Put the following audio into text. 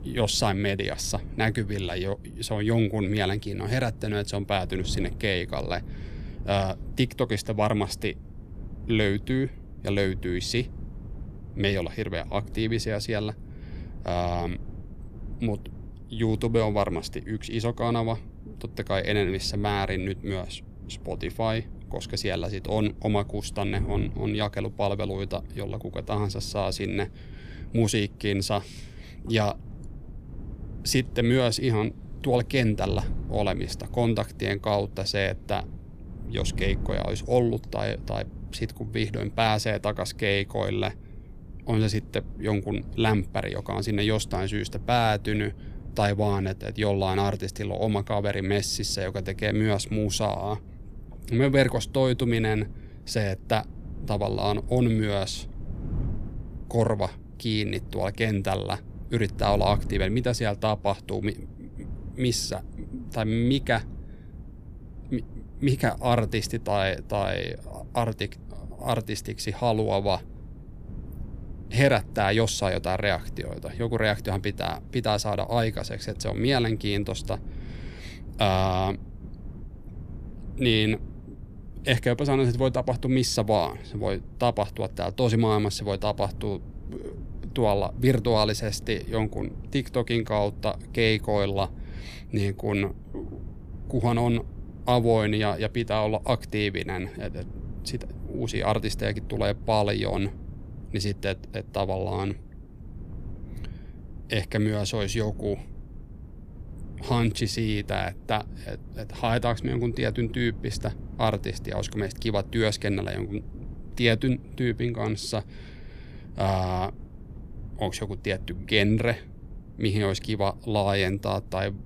jossain mediassa näkyvillä. Se on jonkun mielenkiinnon herättänyt, että se on päätynyt sinne keikalle. TikTokista varmasti löytyy ja löytyisi. Me ei olla hirveän aktiivisia siellä. Mutta YouTube on varmasti yksi iso kanava. Totta kai enemmissä määrin nyt myös Spotify, koska siellä sit on oma kustanne, on, on jakelupalveluita, jolla kuka tahansa saa sinne musiikkiinsa. Ja sitten myös ihan tuolla kentällä olemista. Kontaktien kautta se, että jos keikkoja olisi ollut. Tai, tai sitten kun vihdoin pääsee takaisin keikoille, on se sitten jonkun lämpäri, joka on sinne jostain syystä päätynyt. Tai vaan, että jollain artistilla on oma kaveri messissä, joka tekee myös musaa. Me verkostoituminen, se että tavallaan on myös korva kiinni tuolla kentällä, yrittää olla aktiivinen. Mitä siellä tapahtuu, missä tai mikä, mikä artisti tai, tai artik, artistiksi haluava, herättää jossain jotain reaktioita. Joku reaktiohan pitää, pitää saada aikaiseksi, että se on mielenkiintoista. Ää, niin ehkä jopa sanoisin, että voi tapahtua missä vaan. Se voi tapahtua täällä tosi maailmassa, se voi tapahtua tuolla virtuaalisesti jonkun TikTokin kautta, keikoilla, niin kun kuhan on avoin ja, ja pitää olla aktiivinen. Sitä uusia artistejakin tulee paljon. Niin sitten, että, että tavallaan ehkä myös olisi joku hanchi siitä, että, että, että haetaanko me jonkun tietyn tyyppistä artistia, olisiko meistä kiva työskennellä jonkun tietyn tyypin kanssa, Ää, onko joku tietty genre, mihin olisi kiva laajentaa tai